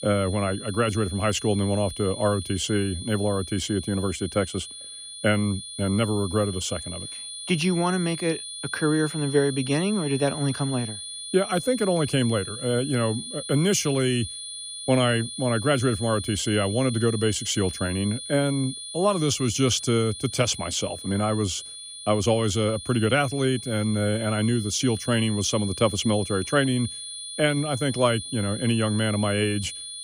Uh, when I, I graduated from high school and then went off to ROTC, Naval ROTC at the University of Texas, and and never regretted a second of it. Did you want to make it a, a career from the very beginning, or did that only come later? Yeah, I think it only came later. Uh, you know, initially, when I when I graduated from ROTC, I wanted to go to basic SEAL training, and a lot of this was just to, to test myself. I mean, I was I was always a, a pretty good athlete, and uh, and I knew the SEAL training was some of the toughest military training, and I think like you know any young man of my age.